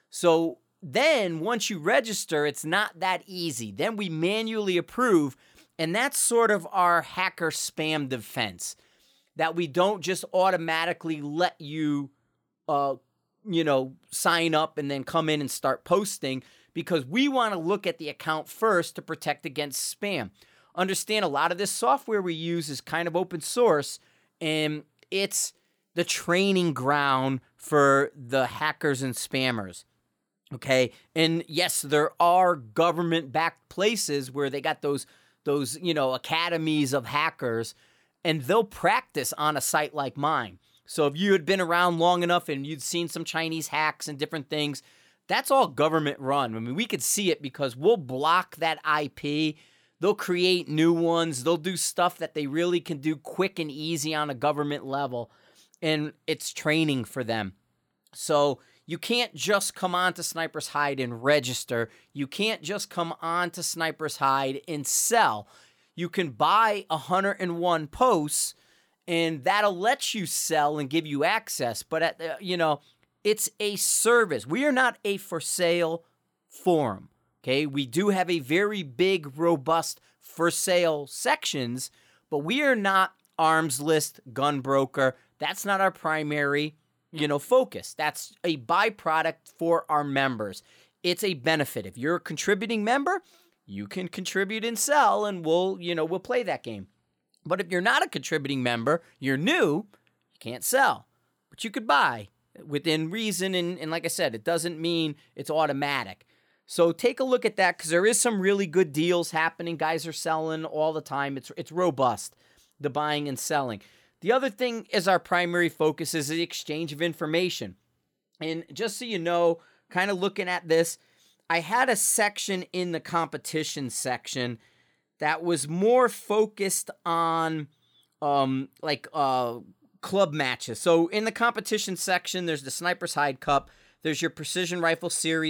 so then once you register it's not that easy then we manually approve and that's sort of our hacker spam defense that we don't just automatically let you uh, you know, sign up and then come in and start posting because we want to look at the account first to protect against spam. Understand a lot of this software we use is kind of open source and it's the training ground for the hackers and spammers. Okay. And yes, there are government backed places where they got those, those, you know, academies of hackers and they'll practice on a site like mine so if you had been around long enough and you'd seen some chinese hacks and different things that's all government run i mean we could see it because we'll block that ip they'll create new ones they'll do stuff that they really can do quick and easy on a government level and it's training for them so you can't just come on to sniper's hide and register you can't just come on to sniper's hide and sell you can buy 101 posts and that'll let you sell and give you access, but uh, you know, it's a service. We are not a for sale forum. Okay, we do have a very big, robust for sale sections, but we are not arms list gun broker. That's not our primary, you know, focus. That's a byproduct for our members. It's a benefit. If you're a contributing member, you can contribute and sell, and we'll, you know, we'll play that game. But if you're not a contributing member, you're new, you can't sell, but you could buy within reason and, and like I said, it doesn't mean it's automatic. So take a look at that because there is some really good deals happening. guys are selling all the time. it's it's robust, the buying and selling. The other thing is our primary focus is the exchange of information. And just so you know, kind of looking at this, I had a section in the competition section. That was more focused on um like uh club matches. So in the competition section, there's the sniper's hide cup, there's your precision rifle